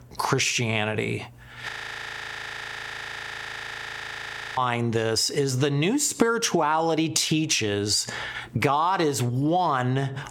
Christianity? underlying this is the new spirituality teaches. God is one